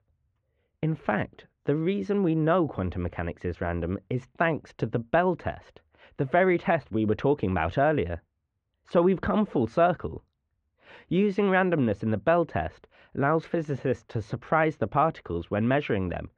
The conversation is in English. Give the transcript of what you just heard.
In fact, the reason we know quantum mechanics is random is thanks to the Bell test, the very test we were talking about earlier. So we've come full circle. Using randomness in the Bell test allows physicists to surprise the particles when measuring them,